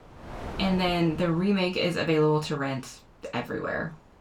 And then the remake is available to rent everywhere.